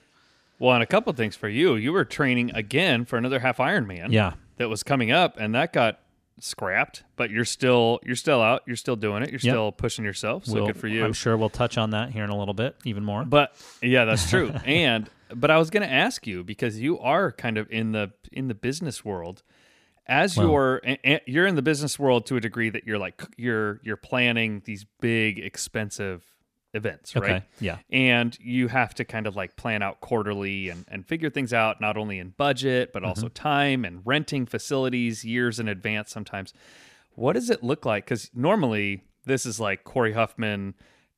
Well, and a couple of things for you. You were training again for another half Ironman, yeah, that was coming up, and that got scrapped. But you're still you're still out. You're still doing it. You're yep. still pushing yourself. So we'll, good for you. I'm sure we'll touch on that here in a little bit, even more. But yeah, that's true. and but I was going to ask you because you are kind of in the in the business world. As well, your and, and you're in the business world to a degree that you're like you're you're planning these big expensive. Events, right? Okay. Yeah. And you have to kind of like plan out quarterly and, and figure things out, not only in budget, but mm-hmm. also time and renting facilities years in advance sometimes. What does it look like? Because normally this is like Corey Huffman